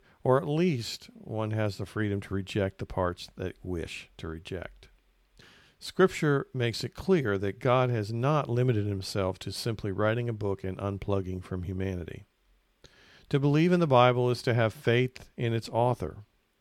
or at least one has the freedom to reject the parts that wish to reject. Scripture makes it clear that God has not limited himself to simply writing a book and unplugging from humanity. To believe in the Bible is to have faith in its author.